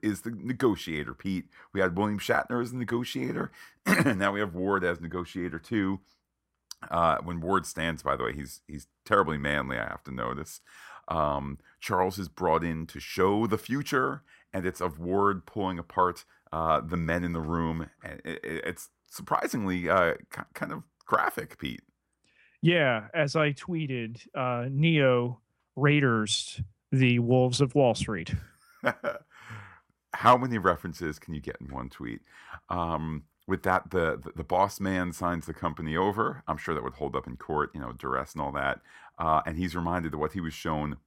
is the negotiator, Pete. We had William Shatner as the negotiator, and now we have Ward as negotiator, too. Uh, when Ward stands, by the way, he's he's terribly manly, I have to notice. Um, Charles is brought in to show the future, and it's of Ward pulling apart uh, the men in the room. and It's surprisingly uh, kind of graphic, Pete. Yeah, as I tweeted, uh, Neo. Raiders, the wolves of Wall Street. How many references can you get in one tweet? Um, with that, the, the the boss man signs the company over. I'm sure that would hold up in court, you know, duress and all that. Uh, and he's reminded that what he was shown